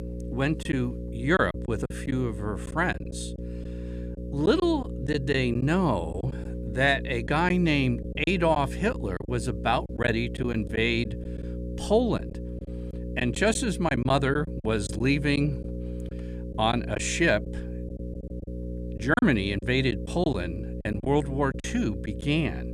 Went to Europe with a few of her friends. Little did they know that a guy named Adolf Hitler was about ready to invade Poland. And just as my mother was leaving on a ship, Germany invaded Poland and World War II began.